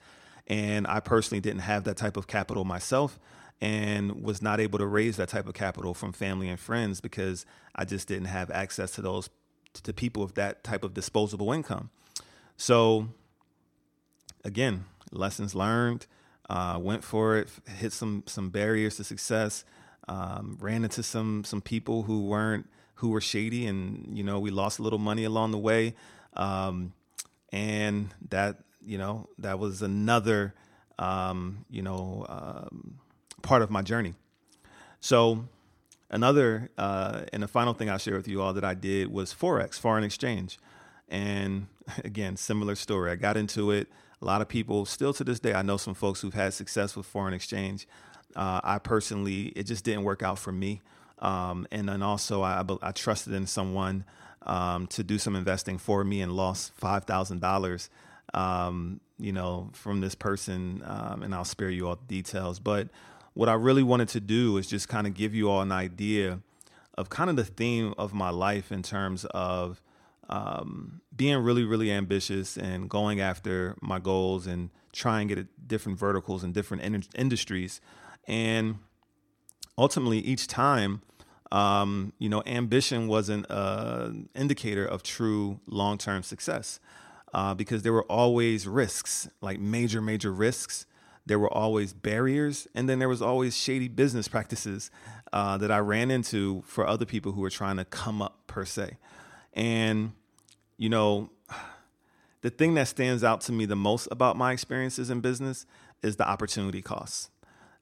And I personally didn't have that type of capital myself, and was not able to raise that type of capital from family and friends because I just didn't have access to those to people with that type of disposable income. So, again, lessons learned. Uh, went for it, f- hit some some barriers to success, um, ran into some some people who weren't who were shady, and you know we lost a little money along the way, um, and that you know that was another um, you know uh, part of my journey. So another uh, and the final thing I share with you all that I did was forex, foreign exchange, and again similar story. I got into it. A lot of people still to this day. I know some folks who've had success with foreign exchange. Uh, I personally, it just didn't work out for me, um, and then also I, I trusted in someone um, to do some investing for me and lost five thousand um, dollars. You know, from this person, um, and I'll spare you all the details. But what I really wanted to do is just kind of give you all an idea of kind of the theme of my life in terms of. Um, being really, really ambitious and going after my goals and trying to get at different verticals and different in- industries. And ultimately, each time, um, you know, ambition wasn't an indicator of true long-term success uh, because there were always risks, like major, major risks. There were always barriers. And then there was always shady business practices uh, that I ran into for other people who were trying to come up, per se. And... You know, the thing that stands out to me the most about my experiences in business is the opportunity costs,